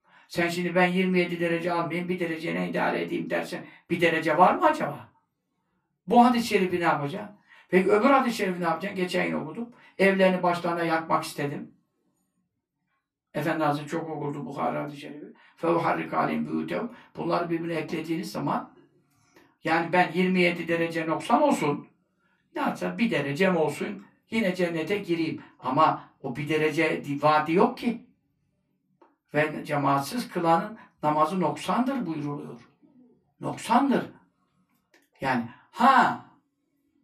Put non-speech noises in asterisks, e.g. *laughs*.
Sen şimdi ben 27 derece almayayım, bir derece ne idare edeyim dersen bir derece var mı acaba? Bu hadis-i ne yapacaksın? Peki öbür hadis şerifi ne yapacaksın? Geçen gün okudum. Evlerini başlarına yakmak istedim. Efendimiz çok okurdu bu hadis şerifi. Fevhari kalim büyütev. *laughs* Bunları birbirine eklediğiniz zaman yani ben 27 derece noksan olsun ne yapsa bir derecem olsun yine cennete gireyim. Ama o bir derece divadi yok ki. Ve cemaatsiz kılanın namazı noksandır buyuruluyor. Noksandır. Yani ha